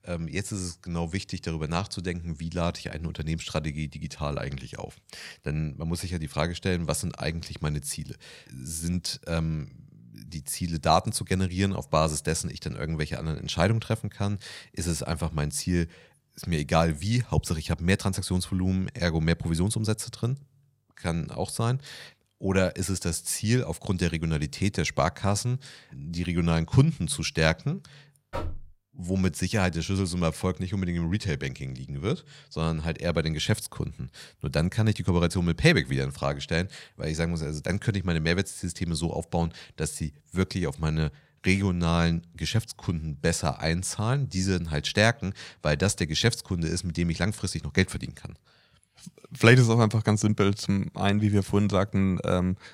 Jetzt ist es genau wichtig, darüber nachzudenken, wie lade ich eine Unternehmensstrategie digital eigentlich auf? Denn man muss sich ja die Frage stellen, was sind eigentlich meine Ziele? Sind ähm, die Ziele, Daten zu generieren, auf Basis dessen ich dann irgendwelche anderen Entscheidungen treffen kann? Ist es einfach mein Ziel, ist mir egal wie, Hauptsache ich habe mehr Transaktionsvolumen, ergo mehr Provisionsumsätze drin? Kann auch sein. Oder ist es das Ziel, aufgrund der Regionalität der Sparkassen die regionalen Kunden zu stärken? wo mit Sicherheit der Schlüssel zum Erfolg nicht unbedingt im Retail Banking liegen wird, sondern halt eher bei den Geschäftskunden. Nur dann kann ich die Kooperation mit Payback wieder in Frage stellen, weil ich sagen muss, also dann könnte ich meine Mehrwertssysteme so aufbauen, dass sie wirklich auf meine regionalen Geschäftskunden besser einzahlen. Diese dann halt stärken, weil das der Geschäftskunde ist, mit dem ich langfristig noch Geld verdienen kann. Vielleicht ist es auch einfach ganz simpel, zum einen, wie wir vorhin sagten,